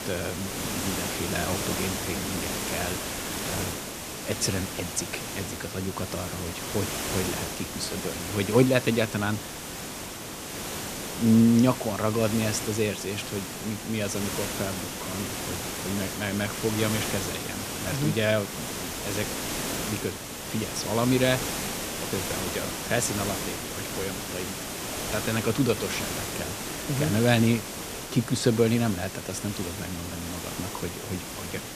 mindenféle autogén tréningekkel. Egyszerűen edzik, edzik az agyukat arra, hogy, hogy hogy lehet kiküszöbölni, hogy hogy lehet egyáltalán nyakon ragadni ezt az érzést, hogy mi, mi az, amikor felbukkan, hogy, hogy meg, meg megfogjam és kezeljem. Mert uh-huh. ugye ezek miközben figyelsz valamire, a közben, hogy a felszín alatt lévő agy folyamataid, tehát ennek a tudatosságát kell, uh-huh. kell, növelni, kiküszöbölni nem lehet, tehát azt nem tudod megmondani magadnak, hogy, hogy, a, hogy